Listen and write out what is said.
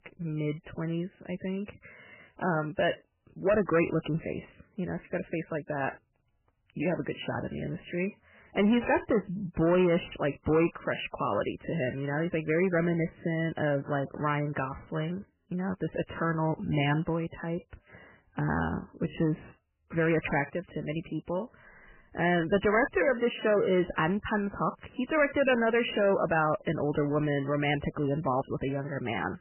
mid-20s, i think. Um, but what a great looking face. You know, if you've got a face like that, you have a good shot in the industry. And he's got this boyish, like boy crush quality to him. You know, he's like very reminiscent of like Ryan Gosling, you know, this eternal man boy type, uh, which is very attractive to many people. And the director of this show is An Pan-hok. He directed another show about an older woman romantically involved with a younger man.